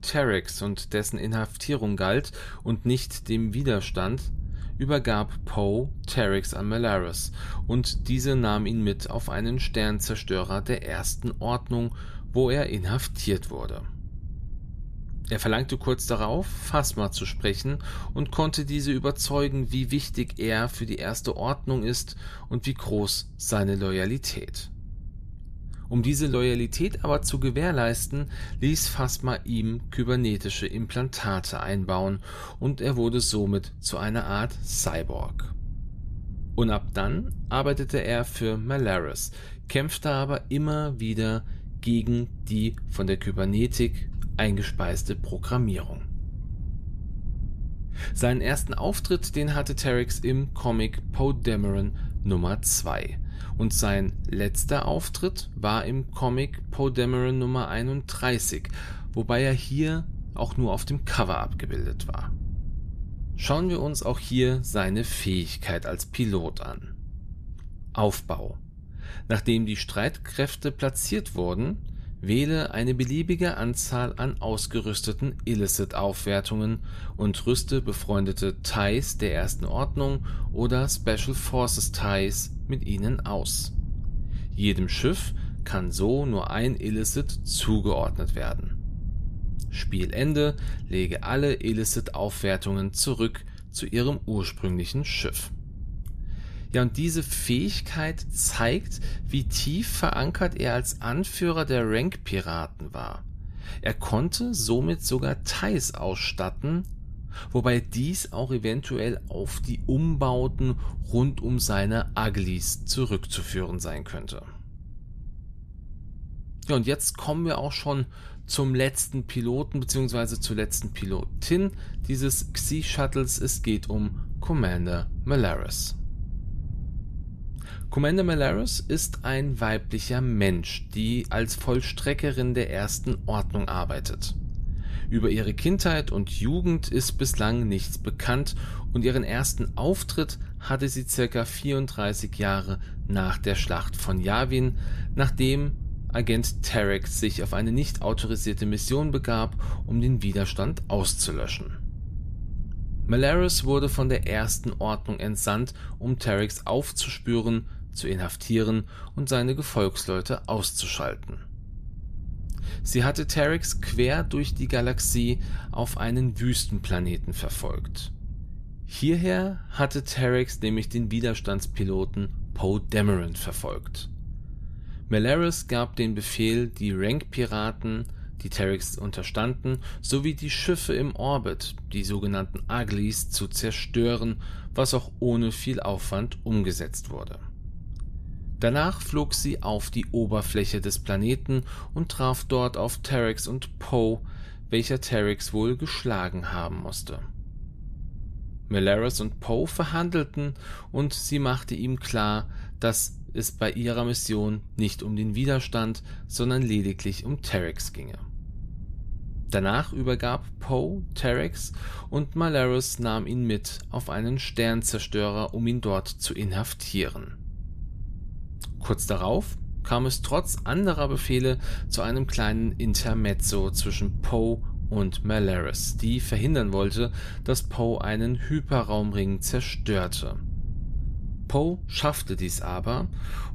Terex und dessen Inhaftierung galt und nicht dem Widerstand, übergab Poe Tarix an Malaris, und diese nahm ihn mit auf einen Sternzerstörer der Ersten Ordnung, wo er inhaftiert wurde. Er verlangte kurz darauf, Fasma zu sprechen, und konnte diese überzeugen, wie wichtig er für die Erste Ordnung ist und wie groß seine Loyalität. Um diese Loyalität aber zu gewährleisten, ließ Fasma ihm kybernetische Implantate einbauen und er wurde somit zu einer Art Cyborg. Und ab dann arbeitete er für Malaris, kämpfte aber immer wieder gegen die von der Kybernetik eingespeiste Programmierung. Seinen ersten Auftritt, den hatte Terex im Comic Poe Dameron Nummer 2 und sein letzter Auftritt war im Comic Podemer Nummer 31, wobei er hier auch nur auf dem Cover abgebildet war. Schauen wir uns auch hier seine Fähigkeit als Pilot an. Aufbau. Nachdem die Streitkräfte platziert wurden, Wähle eine beliebige Anzahl an ausgerüsteten Illicit-Aufwertungen und rüste befreundete Ties der ersten Ordnung oder Special Forces Ties mit ihnen aus. Jedem Schiff kann so nur ein Illicit zugeordnet werden. Spielende lege alle Illicit-Aufwertungen zurück zu ihrem ursprünglichen Schiff. Ja, und diese Fähigkeit zeigt, wie tief verankert er als Anführer der Rank-Piraten war. Er konnte somit sogar Teils ausstatten, wobei dies auch eventuell auf die Umbauten rund um seine Aglis zurückzuführen sein könnte. Ja, und jetzt kommen wir auch schon zum letzten Piloten bzw. zur letzten Pilotin dieses x Shuttles. Es geht um Commander Malaris. Commander Malaris ist ein weiblicher Mensch, die als Vollstreckerin der ersten Ordnung arbeitet. Über ihre Kindheit und Jugend ist bislang nichts bekannt und ihren ersten Auftritt hatte sie circa 34 Jahre nach der Schlacht von Yavin, nachdem Agent Tarek sich auf eine nicht autorisierte Mission begab, um den Widerstand auszulöschen. Maleris wurde von der Ersten Ordnung entsandt, um Terex aufzuspüren, zu inhaftieren und seine Gefolgsleute auszuschalten. Sie hatte Terex quer durch die Galaxie auf einen Wüstenplaneten verfolgt. Hierher hatte Terex nämlich den Widerstandspiloten Poe Dameron verfolgt. Maleris gab den Befehl, die Rank-Piraten... Die Terex unterstanden, sowie die Schiffe im Orbit, die sogenannten Aglis zu zerstören, was auch ohne viel Aufwand umgesetzt wurde. Danach flog sie auf die Oberfläche des Planeten und traf dort auf Terex und Poe, welcher Terex wohl geschlagen haben musste. Maleris und Poe verhandelten und sie machte ihm klar, dass es bei ihrer Mission nicht um den Widerstand, sondern lediglich um Terex ginge. Danach übergab Poe Terex und Malaris nahm ihn mit auf einen Sternzerstörer, um ihn dort zu inhaftieren. Kurz darauf kam es trotz anderer Befehle zu einem kleinen Intermezzo zwischen Poe und Malaris, die verhindern wollte, dass Poe einen Hyperraumring zerstörte. Poe schaffte dies aber